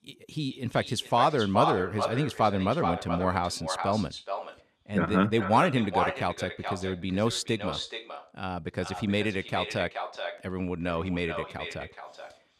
he, in fact, his father and mother, his, I think his father and mother went to Morehouse Spelman, and Spellman. Uh-huh. And they wanted him to go to Caltech because there would be no stigma. Uh, because if he made it at Caltech, everyone would know he made it at Caltech.